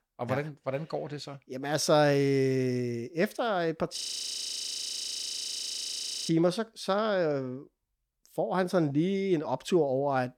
Og hvordan ja. hvordan går det så? Jamen altså, øh, efter et par timer, så, så øh, får han sådan lige en optur over, at